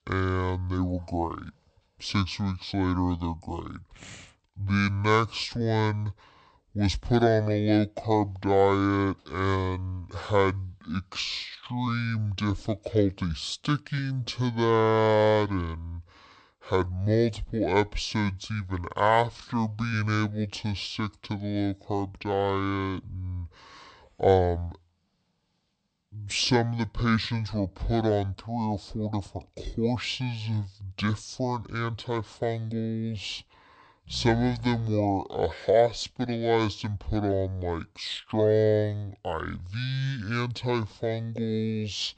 and they were great. Six weeks later, they're great. The next one was put on a low carb diet and had extreme difficulty sticking to that and had multiple episodes even after being able to stick to the low carb diet. And um, some of the patients were put on three or four different courses of different antifungals. Some mm. of them were uh, hospitalized and put on like strong IV antifungals.